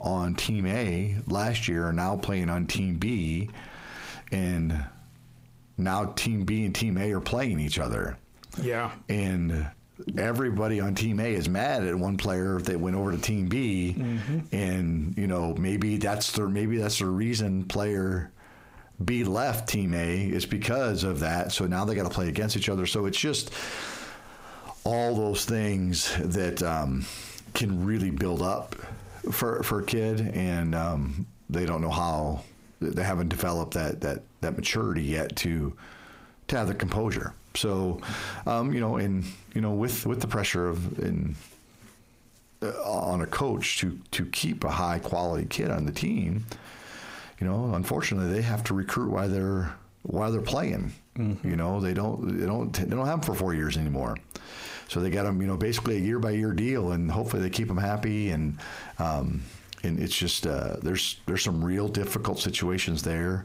on Team A last year are now playing on Team B, and now Team B and Team A are playing each other. Yeah. And everybody on team A is mad at one player that went over to team B mm-hmm. and you know, maybe that's their maybe that's the reason player B left team A is because of that. So now they gotta play against each other. So it's just all those things that um, can really build up for for a kid and um, they don't know how they haven't developed that, that that maturity yet to to have the composure. So um, you know, in you know, with, with the pressure of in, uh, on a coach to to keep a high quality kid on the team, you know, unfortunately, they have to recruit while they're while they're playing. Mm-hmm. You know, they don't they don't they don't have them for four years anymore. So they get them, you know, basically a year by year deal, and hopefully they keep them happy. And um, and it's just uh, there's there's some real difficult situations there.